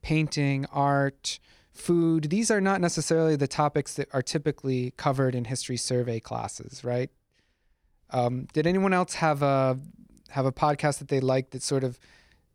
painting, art, food, these are not necessarily the topics that are typically covered in history survey classes, right? Um, did anyone else have a, have a podcast that they liked that sort of